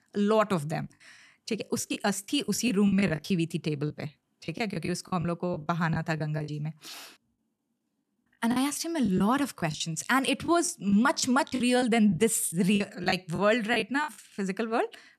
lot of them ठीक है उसकी अस्थि उसी रूम में रखी हुई थी टेबल पे ठीक है क्योंकि उसको हम लोग को बहाना था गंगा जी में and I him a lot of question and it was much much real then this real like world right ना फिजिकल वर्ल्ड